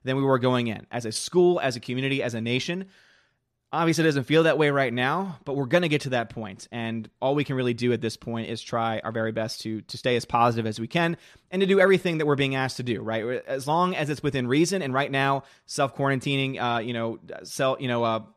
than we were going in as a school, as a community, as a nation. Obviously, it doesn't feel that way right now, but we're going to get to that point. And all we can really do at this point is try our very best to, to stay as positive as we can and to do everything that we're being asked to do, right? As long as it's within reason. And right now, self quarantining, uh, you know, sell, you know, uh.